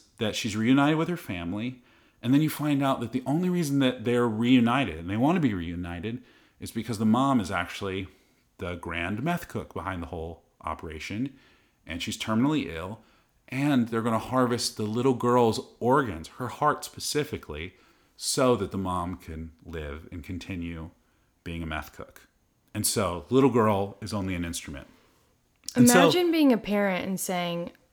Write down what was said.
that she's reunited with her family and then you find out that the only reason that they're reunited and they want to be reunited is because the mom is actually the grand meth cook behind the whole operation and she's terminally ill and they're going to harvest the little girl's organs her heart specifically so that the mom can live and continue Being a math cook. And so little girl is only an instrument. Imagine being a parent and saying,